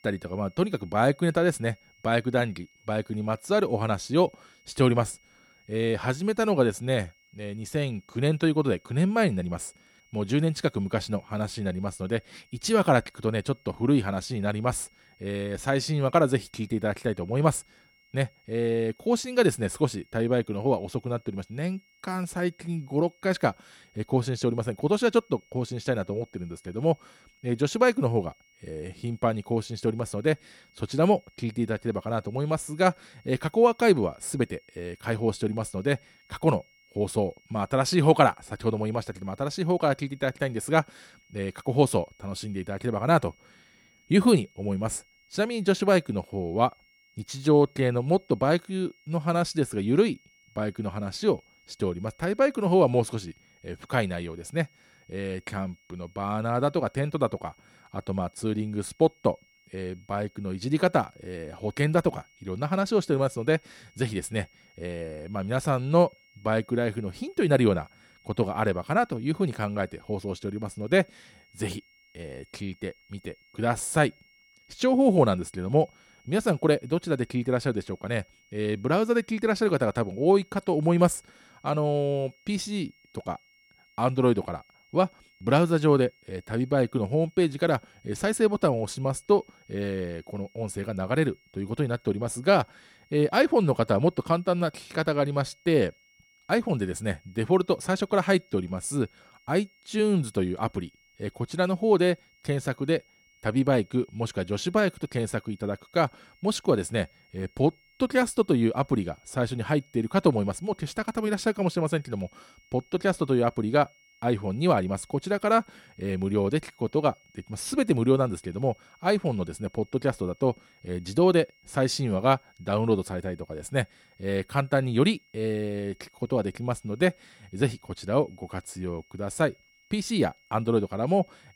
たりとか、まあ、とにかくバイクネタですね。バイク談義バイクにまつわるお話をしております。えー、始めたのがですね、えー、2009年ということで、9年前になります。もう10年近く昔の話になりますので、1話から聞くとね、ちょっと古い話になります。えー、最新話からぜひ聞いていただきたいと思います。ねえー、更新がですね、少しタイバイクの方は遅くなっておりまして、年間最近5、6回しか更新しておりません。今年はちょっと更新したいなと思ってるんですけれども、えー、女子バイクの方が、えー、頻繁に更新しておりますので、そちらも聞いていただければかなと思いますが、えー、過去アーカイブはすべて、えー、開放しておりますので、過去の放送、まあ、新しい方から、先ほども言いましたけども、まあ、新しい方から聞いていただきたいんですが、えー、過去放送楽しんでいただければかなというふうに思います。ちなみに女子バイクの方は、日常系のもっとバイクの話ですが、ゆるいバイクの話をしております。タイバイクの方はもう少し深い内容ですね。えー、キャンプのバーナーだとかテントだとか、あと、まあ、ツーリングスポット、えー、バイクのいじり方、えー、保険だとか、いろんな話をしておりますので、ぜひですね、えーまあ、皆さんのバイクライフのヒントになるようなことがあればかなというふうに考えて放送しておりますので、ぜひ、えー、聞いてみてください。視聴方法なんですけれども、皆さん、これ、どちらで聞いてらっしゃるでしょうかね。えー、ブラウザで聞いてらっしゃる方が多分多いかと思います。あのー、PC とか Android からは、ブラウザ上でえ旅バイクのホームページからえ再生ボタンを押しますと、この音声が流れるということになっておりますが、iPhone の方はもっと簡単な聞き方がありまして、iPhone でですね、デフォルト、最初から入っております iTunes というアプリ、こちらの方で検索で旅バイク、もしくは女子バイクと検索いただくか、もしくはですね、えー、ポッドキャストというアプリが最初に入っているかと思います。もう消した方もいらっしゃるかもしれませんけれども、ポッドキャストというアプリが iPhone にはあります。こちらから、えー、無料で聞くことができます。すべて無料なんですけれども、iPhone のですね、ポッドキャストだと、えー、自動で最新話がダウンロードされたりとかですね、えー、簡単により、えー、聞くことができますので、ぜひこちらをご活用ください。PC や Android からも